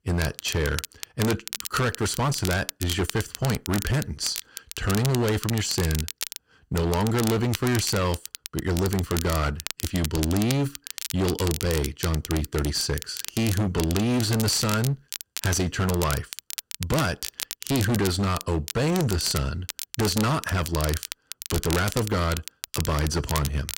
in that chair and the correct response to that is your fifth point repentance turning away from your sin no longer living for yourself but you're living for God. If you believe you'll obey John 3:36. He who believes in the Son has eternal life but he who does not obey the Son does not have life but the wrath of God, Abides upon him.